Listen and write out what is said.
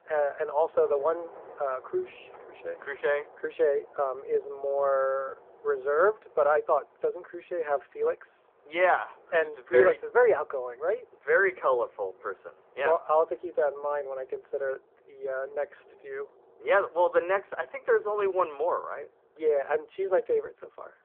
and also the one cruche uh, Krush, cruche cruche um, is more reserved but i thought doesn't crochet have felix yeah who's and felix very, is very outgoing right very colorful person yeah well, i'll have to keep that in mind when i consider the uh, next few yeah well the next i think there's only one more right yeah and she's my favorite so far